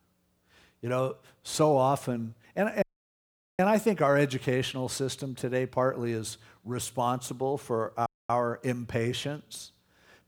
You know, so often, and, and I think our educational system today partly is responsible for our impatience.